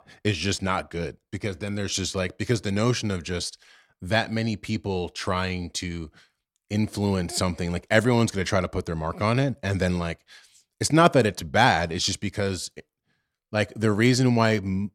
is just not good because then there's just like because the notion of just that many people trying to influence something like everyone's going to try to put their mark on it and then like it's not that it's bad it's just because it, like the reason why